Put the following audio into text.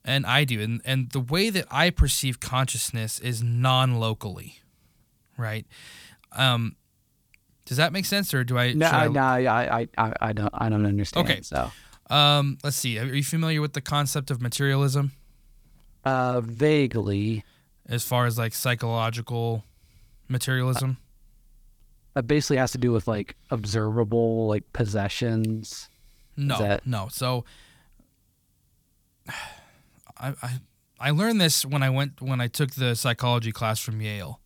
and I do, and, and the way that I perceive consciousness is non locally, right? Um, does that make sense or do I no, so I? no, I, I, I don't, I don't understand. Okay, so, um, let's see, are you familiar with the concept of materialism? Uh, vaguely as far as like psychological materialism uh, that basically has to do with like observable like possessions no that... no so I, I i learned this when i went when i took the psychology class from yale